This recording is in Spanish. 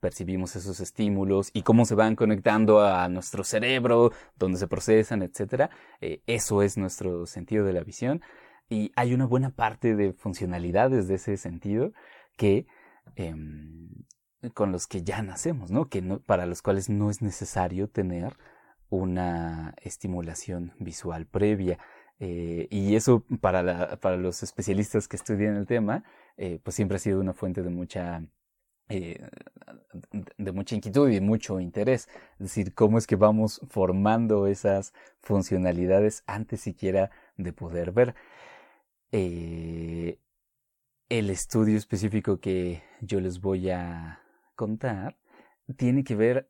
percibimos esos estímulos y cómo se van conectando a nuestro cerebro donde se procesan etcétera eh, eso es nuestro sentido de la visión y hay una buena parte de funcionalidades de ese sentido que eh, con los que ya nacemos no que no, para los cuales no es necesario tener una estimulación visual previa eh, y eso para, la, para los especialistas que estudian el tema, eh, pues siempre ha sido una fuente de mucha, eh, de mucha inquietud y de mucho interés. Es decir, cómo es que vamos formando esas funcionalidades antes siquiera de poder ver. Eh, el estudio específico que yo les voy a contar tiene que ver